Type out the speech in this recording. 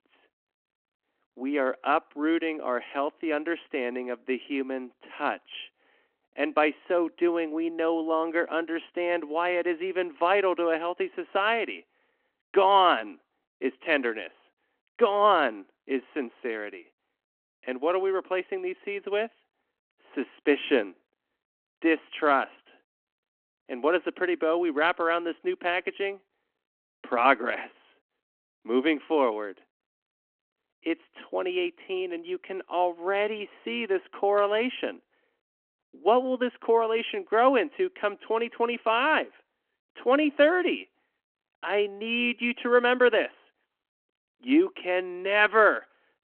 We are uprooting our healthy understanding of the human touch. And by so doing, we no longer understand why it is even vital to a healthy society. Gone is tenderness. Gone is sincerity. And what are we replacing these seeds with? Suspicion, distrust. And what is the pretty bow we wrap around this new packaging? Progress. Moving forward, it's 2018 and you can already see this correlation. What will this correlation grow into come 2025? 2030? I need you to remember this. You can never